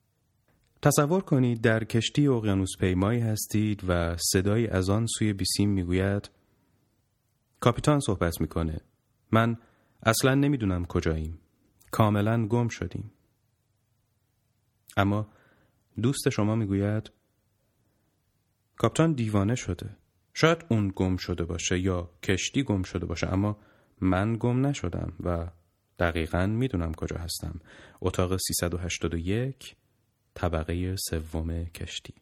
تصور کنید در کشتی اقیانوس پیمایی هستید و صدایی از آن سوی بیسیم میگوید کاپیتان صحبت میکنه من اصلا نمیدونم کجاییم کاملا گم شدیم اما دوست شما میگوید کاپیتان دیوانه شده شاید اون گم شده باشه یا کشتی گم شده باشه اما من گم نشدم و دقیقا میدونم کجا هستم اتاق 381 طبقه سوم